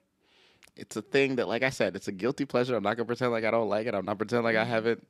it's a thing that like I said, it's a guilty pleasure. I'm not going to pretend like I don't like it. I'm not pretending like I haven't